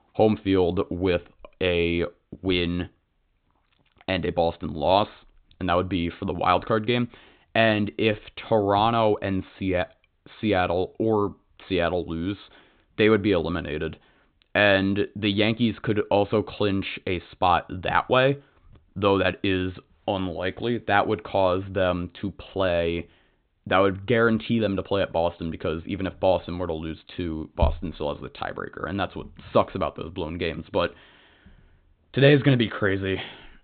home field with a win and a Boston loss, and that would be for the wild card game. And if Toronto and Se- Seattle or Seattle lose, they would be eliminated. And the Yankees could also clinch a spot that way. Though that is unlikely, that would cause them to play. That would guarantee them to play at Boston because even if Boston were to lose two, Boston, still has the tiebreaker, and that's what sucks about those blown games. But today is going to be crazy.